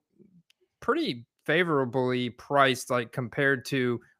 pretty favorably priced like compared to